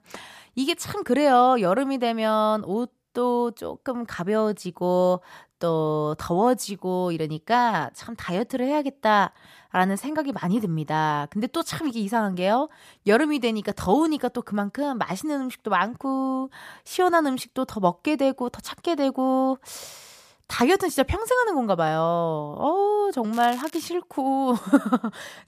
이게 참 그래요. 여름이 되면 옷, 또 조금 가벼워지고 또 더워지고 이러니까 참 다이어트를 해야겠다라는 생각이 많이 듭니다 근데 또참 이게 이상한 게요 여름이 되니까 더우니까 또 그만큼 맛있는 음식도 많고 시원한 음식도 더 먹게 되고 더 찾게 되고 다이어트는 진짜 평생 하는 건가 봐요. 어우, 정말 하기 싫고